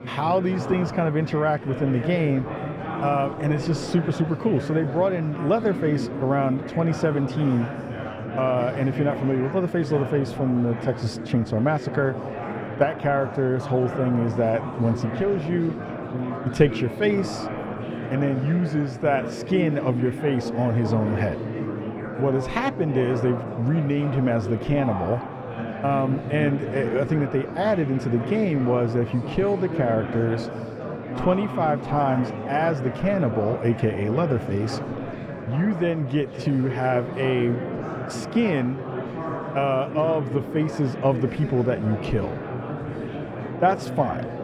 how these things kind of interact within the game, uh, and it's just super super cool. So they brought in Leatherface around 2017, uh, and if you're not familiar with Leatherface, Leatherface from the Texas Chainsaw Massacre. That character's whole thing is that once he kills you, he takes your face and then uses that skin of your face on his own head. What has happened is they've renamed him as the Cannibal. Um, and a thing that they added into the game was if you kill the characters 25 times as the Cannibal, AKA Leatherface, you then get to have a skin uh, of the faces of the people that you killed that's fine